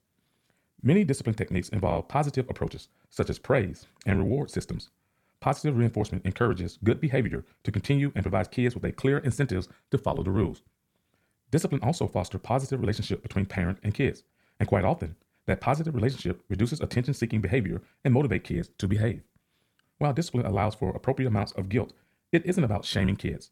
Many discipline techniques involve positive approaches such as praise and reward systems. Positive reinforcement encourages good behavior to continue and provides kids with a clear incentives to follow the rules discipline also fosters positive relationship between parent and kids and quite often that positive relationship reduces attention seeking behavior and motivate kids to behave while discipline allows for appropriate amounts of guilt it isn't about shaming kids